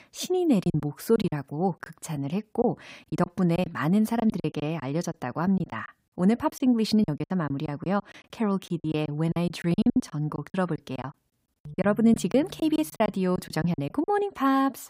신이 내린 목소리라고 극찬을 했고 이 덕분에 많은 사람들에게 알려졌다고 합니다. 오늘 팝 싱글리시는 여기서 마무리하고요. 캐롤 키드의 When I Dream 전곡 들어볼게요. 여러분은 지금 KBS 라디오 조정현의 굿모닝